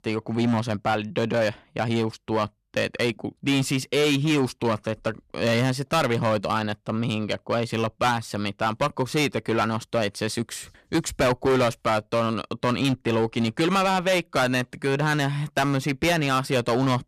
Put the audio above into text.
joku vimosen päälle dödö ja hiustua. Että ei, ku, niin siis ei hiustuotteita, eihän se tarvi hoitoainetta mihinkään, kun ei sillä päässä mitään. Pakko siitä kyllä nostaa itse asiassa yksi, yksi, peukku ylöspäin tuon niin kyllä mä vähän veikkaan, että kyllä hän tämmöisiä pieniä asioita